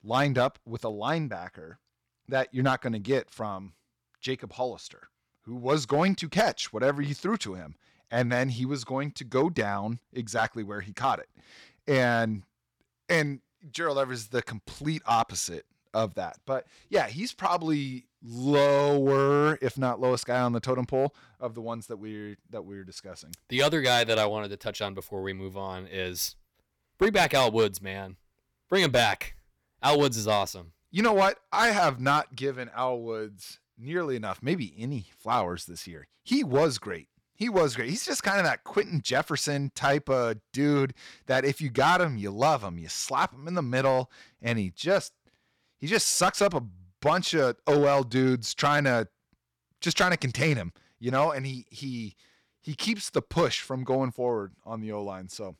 lined up with a linebacker that you're not going to get from jacob hollister, who was going to catch whatever he threw to him, and then he was going to go down exactly where he caught it. and, and gerald ever is the complete opposite. Of that, but yeah, he's probably lower, if not lowest, guy on the totem pole of the ones that we that we're discussing. The other guy that I wanted to touch on before we move on is bring back Al Woods, man. Bring him back. Al Woods is awesome. You know what? I have not given Al Woods nearly enough, maybe any flowers this year. He was great. He was great. He's just kind of that Quentin Jefferson type of dude that if you got him, you love him. You slap him in the middle, and he just he just sucks up a bunch of OL dudes, trying to just trying to contain him, you know. And he he he keeps the push from going forward on the O line. So